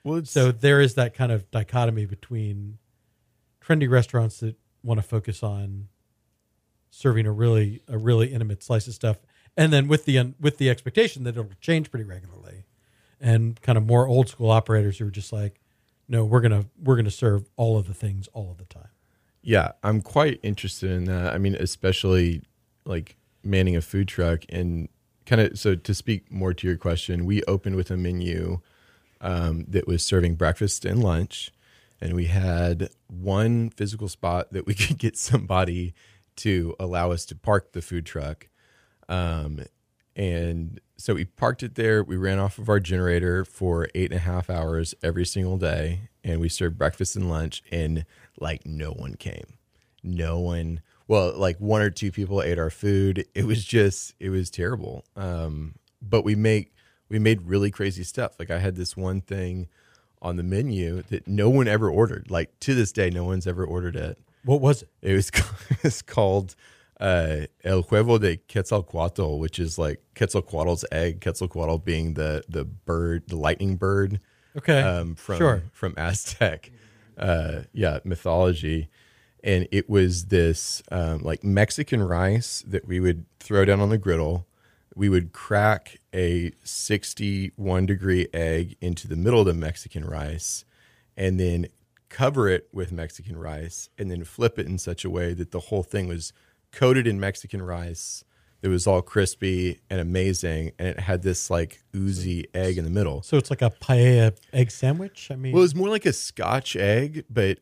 Well, so there is that kind of dichotomy between trendy restaurants that want to focus on serving a really a really intimate slice of stuff. And then, with the, with the expectation that it'll change pretty regularly, and kind of more old school operators who are just like, no, we're going we're gonna to serve all of the things all of the time. Yeah, I'm quite interested in that. I mean, especially like manning a food truck. And kind of so to speak more to your question, we opened with a menu um, that was serving breakfast and lunch. And we had one physical spot that we could get somebody to allow us to park the food truck. Um and so we parked it there. We ran off of our generator for eight and a half hours every single day and we served breakfast and lunch and like no one came. No one well like one or two people ate our food. It was just it was terrible. Um but we make we made really crazy stuff. Like I had this one thing on the menu that no one ever ordered. Like to this day, no one's ever ordered it. What was it? It was it's called uh, El huevo de Quetzalcoatl, which is like Quetzalcoatl's egg, Quetzalcoatl being the, the bird, the lightning bird. Okay. Um, from, sure. From Aztec uh, yeah, mythology. And it was this um, like Mexican rice that we would throw down on the griddle. We would crack a 61 degree egg into the middle of the Mexican rice and then cover it with Mexican rice and then flip it in such a way that the whole thing was. Coated in Mexican rice, it was all crispy and amazing, and it had this like oozy egg in the middle. So it's like a paella egg sandwich. I mean, well, it's more like a Scotch egg, but